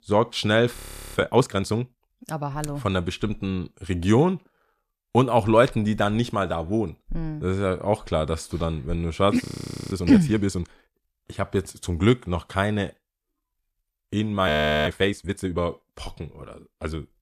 sorgt schnell für Ausgrenzung Aber hallo. von einer bestimmten Region und auch Leuten, die dann nicht mal da wohnen. Hm. Das ist ja halt auch klar, dass du dann, wenn du schwarz bist und jetzt hier bist und ich habe jetzt zum Glück noch keine in my face Witze über Pocken oder also